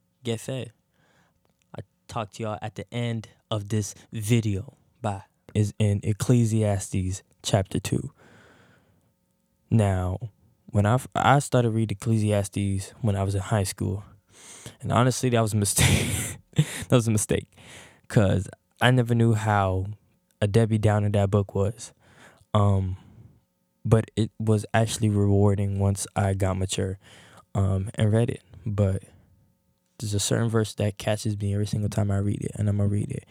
get fed. I talk to y'all at the end of this video. Bye. Is in Ecclesiastes chapter two. Now, when I, I started reading Ecclesiastes when I was in high school. And honestly, that was a mistake. that was a mistake, cause I never knew how a Debbie Downer that book was, um, but it was actually rewarding once I got mature, um, and read it. But there's a certain verse that catches me every single time I read it, and I'm gonna read it.